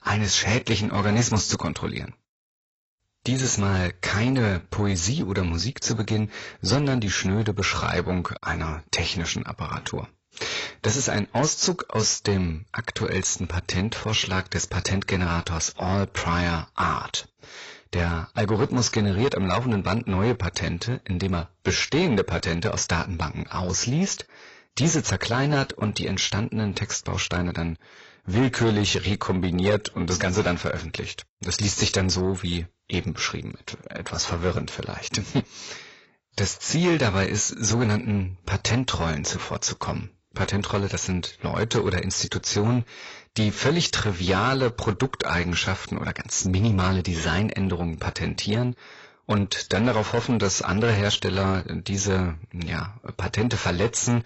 eines schädlichen Organismus zu kontrollieren. Dieses Mal keine Poesie oder Musik zu Beginn, sondern die schnöde Beschreibung einer technischen Apparatur. Das ist ein Auszug aus dem aktuellsten Patentvorschlag des Patentgenerators All Prior Art. Der Algorithmus generiert im laufenden Band neue Patente, indem er bestehende Patente aus Datenbanken ausliest, diese zerkleinert und die entstandenen Textbausteine dann willkürlich rekombiniert und das Ganze dann veröffentlicht. Das liest sich dann so wie eben beschrieben, etwas verwirrend vielleicht. Das Ziel dabei ist, sogenannten Patentrollen zuvorzukommen. Patentrolle, das sind Leute oder Institutionen, die völlig triviale Produkteigenschaften oder ganz minimale Designänderungen patentieren und dann darauf hoffen, dass andere Hersteller diese, ja, Patente verletzen,